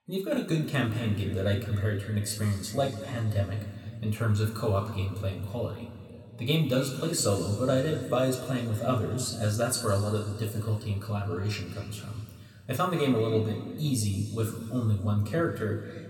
and you've got a good campaign game that I compared to an experience like Pandemic in terms of co op gameplay and quality. The game does play solo, but I'd advise playing with others, as that's where a lot of the difficulty and collaboration comes from. I found the game a little bit easy with only one character,